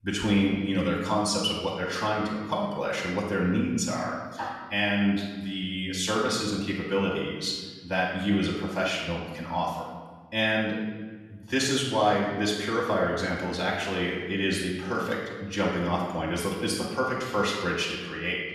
between you know their concepts of what they're trying to accomplish or what their needs are and the services and capabilities that you as a professional can offer and this is why this purifier example is actually it is the perfect jumping off point is it's the perfect first bridge to create